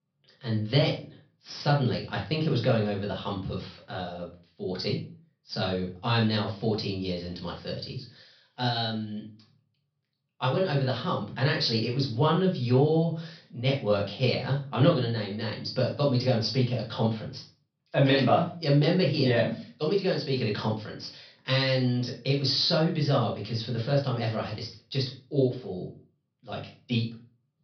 And then suddenly, I think it was going over the hump of uh, 40. So I am now 14 years into my 30s. Um, I went over the hump, and actually, it was one of your network here, I'm not going to name names, but got me to go and speak at a conference. A and member. It, a member here. Yeah. Got me to go and speak at a conference. And it was so bizarre because for the first time ever, I had this just awful, like, deep,